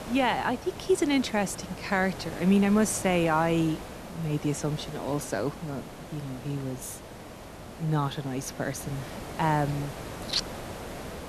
Yeah, I think he's an interesting character. I mean, I must say, I made the assumption also. Well, you know, he was. Not a nice person. Um,